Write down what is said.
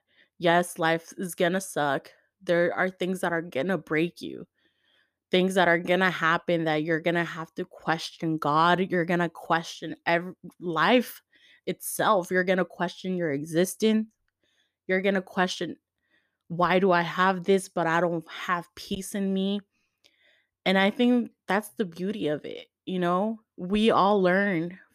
yes, life is gonna suck. There are things that are gonna break you, things that are gonna happen that you're gonna have to question God. You're gonna question every life itself. You're gonna question your existence. You're gonna question, why do I have this, but I don't have peace in me. And I think that's the beauty of it, you know. We all learn